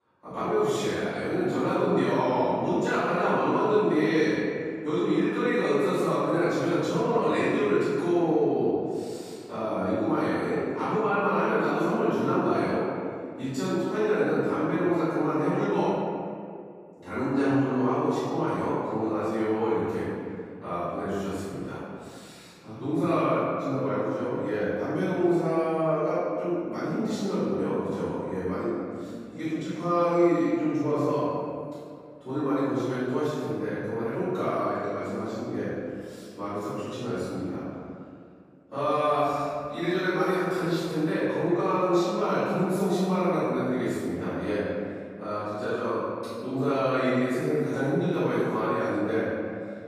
박명수씨 여기는 전라도인데요 문자가 가나 모르겠는데 요즘 일거리가 없어서 그냥 집에서 처음으로 라디오를 듣고 있구만요 아무 말만 하면 나도 선물 줄란가요 2018년에는 담배 농사 그만 해불고 다른 작물로 하고 싶구만요 건강하세요 이렇게 보내주셨습니다 아, 농사, 짓나봐요 그죠? 예. 담배 농사가 좀 많이 힘드신가 보군요, 그죠? 예, 많이, 이게 좀 착황이 좀 좋아서 돈을 많이 버시면 또 하실 텐데, 그만 해볼까, 이렇게 말씀하시는 게 마음이 썩 좋지는 않습니다. 아, 이래저래 많이 다 다니실 텐데, 건강 신발, 기능성 신발 하나 보내드리겠습니다. 예. 아, 진짜 저, 농사 일이 세상에 가장 힘들다고 해도 과언이 아닌데,